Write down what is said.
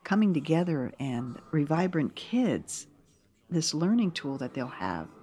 coming together and revibrant kids, this learning tool that they'll have